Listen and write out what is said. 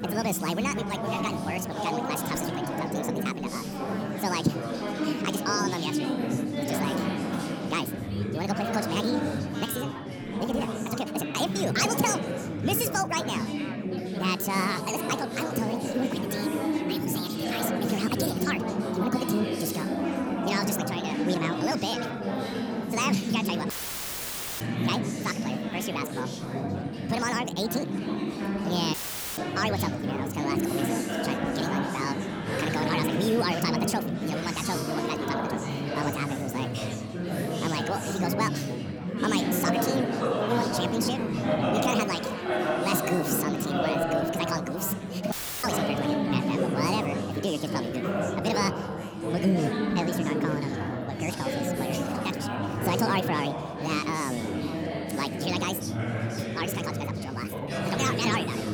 It's a little bit of slide. We're not we like we've gotten worse, but we've gotten like less tough since we played two tough teams. Something's happened to us. So like I just all of them yesterday was just like guys, you want to go play for coach Maggie? Next season, you could do that. That's okay. Listen, if you, I will tell Mrs. Vote right now that uh, listen. I told I won't tell her anything. If you want to quit the team, I won't say anything, guys. If you're out, I get it. It's hard. If you want to quit the team, just go. You know, I was just like trying to weed him out a little bit. So that I have I got to tell you what okay? Soccer player, first year basketball. Put him on our A team, and Ari, what's up with you, man? I was kind of the last couple of weeks that I'm just trying to been getting on you about kind of going hard. I was like, we, you, Ari, we're talking about that trophy. You know, we want that trophy. You're one of the guys really talking about that trophy. Um, what's happened? He was like, I'm like, well, he goes, well, on my soccer team when we won the championship, we kind of had like less goofs on the team. We weren't as goof because I call them goofs. probably some parents might get mad at that, but whatever. If you do, your kid's probably a goof, a bit of a Magoo. At least you're not calling them uh, what Gersh calls his players. That's for sure. So I told Ari Ferrari that, um like, did you hear that, guys? Ari just kind of called you guys out, put you on blast. Like, so don't get mad at Ari about it.